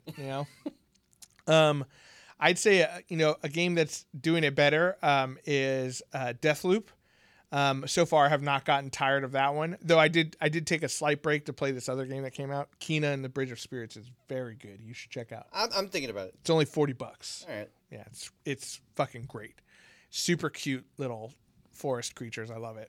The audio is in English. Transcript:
you know um i'd say uh, you know a game that's doing it better um is uh deathloop um, so far, I have not gotten tired of that one. Though I did, I did take a slight break to play this other game that came out. Kena and the Bridge of Spirits is very good. You should check out. I'm, I'm thinking about it. It's only forty bucks. All right. Yeah, it's it's fucking great. Super cute little forest creatures. I love